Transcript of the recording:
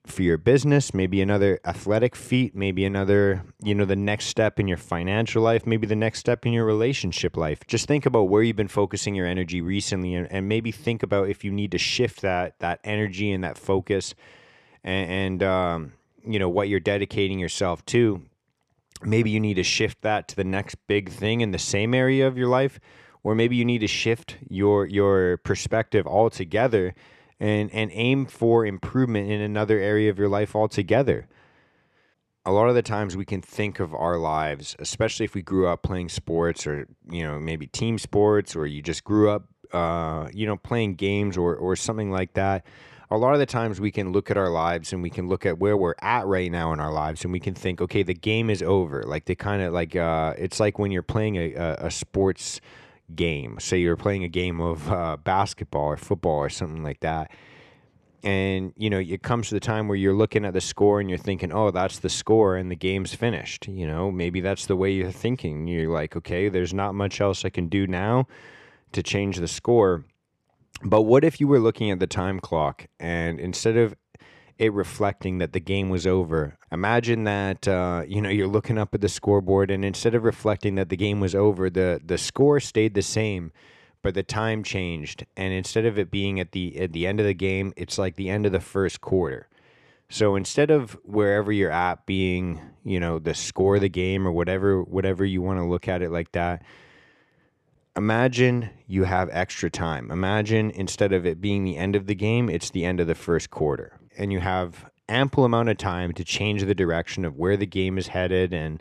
for your business maybe another athletic feat maybe another you know the next step in your financial life maybe the next step in your relationship life just think about where you've been focusing your energy recently and, and maybe think about if you need to shift that that energy and that focus and, and um, you know what you're dedicating yourself to maybe you need to shift that to the next big thing in the same area of your life or maybe you need to shift your your perspective altogether. And, and aim for improvement in another area of your life altogether a lot of the times we can think of our lives especially if we grew up playing sports or you know maybe team sports or you just grew up uh, you know playing games or, or something like that a lot of the times we can look at our lives and we can look at where we're at right now in our lives and we can think okay the game is over like they kind of like uh, it's like when you're playing a, a, a sports Game. Say you're playing a game of uh, basketball or football or something like that. And, you know, it comes to the time where you're looking at the score and you're thinking, oh, that's the score and the game's finished. You know, maybe that's the way you're thinking. You're like, okay, there's not much else I can do now to change the score. But what if you were looking at the time clock and instead of it reflecting that the game was over. Imagine that uh, you know you're looking up at the scoreboard, and instead of reflecting that the game was over, the the score stayed the same, but the time changed. And instead of it being at the at the end of the game, it's like the end of the first quarter. So instead of wherever you're at being you know the score of the game or whatever whatever you want to look at it like that. Imagine you have extra time. Imagine instead of it being the end of the game, it's the end of the first quarter and you have ample amount of time to change the direction of where the game is headed and